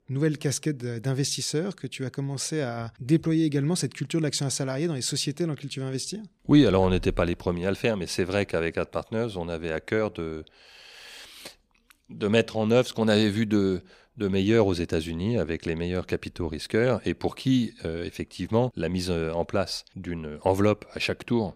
nouvelle casquette d'investisseurs que tu vas commencer à déployer également cette culture de l'action à salariés dans les sociétés dans lesquelles tu vas investir Oui, alors on n'était pas les premiers à le faire, mais c'est vrai qu'avec Ad Partners, on avait à cœur de de mettre en œuvre ce qu'on avait vu de... De meilleurs aux États-Unis, avec les meilleurs capitaux risqueurs, et pour qui, euh, effectivement, la mise en place d'une enveloppe à chaque tour